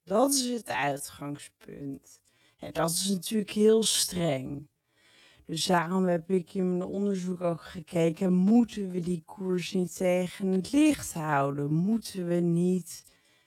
Dat is het uitgangspunt. En dat is natuurlijk heel streng. Dus daarom heb ik in mijn onderzoek ook gekeken moeten we die koers niet tegen het licht houden, moeten we niet